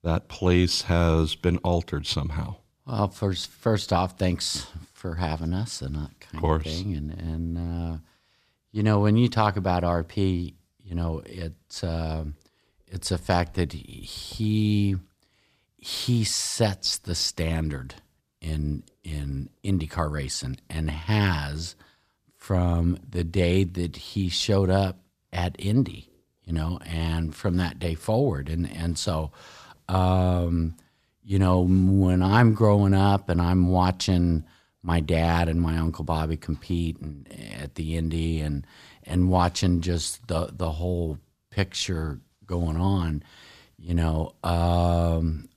that place has been altered somehow. Well, first, first off, thanks for having us and that kind of, of thing, and and. Uh, you know when you talk about rp you know it's uh, it's a fact that he he sets the standard in in indycar racing and has from the day that he showed up at indy you know and from that day forward and and so um you know when i'm growing up and i'm watching my dad and my uncle Bobby compete and at the Indy and and watching just the, the whole picture going on, you know. Um,